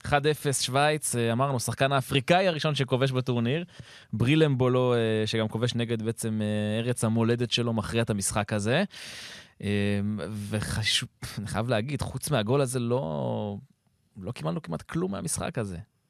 1-0 שווייץ, אמרנו, שחקן האפריקאי הראשון שכובש בטורניר. ברילם בולו, שגם כובש נגד בעצם ארץ המולדת שלו, מכריע את המשחק הזה. וחשוב, אני חייב להגיד, חוץ מהגול הזה, לא קיבלנו לא כמעט, לא כמעט כלום מהמשחק הזה.